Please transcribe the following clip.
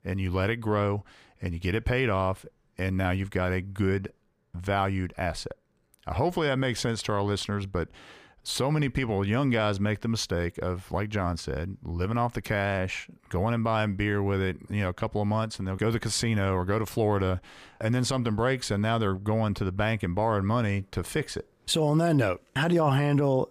and you let it grow and you get it paid off and now you've got a good valued asset now, hopefully that makes sense to our listeners but so many people, young guys, make the mistake of, like John said, living off the cash, going and buying beer with it. You know, a couple of months, and they'll go to the casino or go to Florida, and then something breaks, and now they're going to the bank and borrowing money to fix it. So, on that note, how do y'all handle?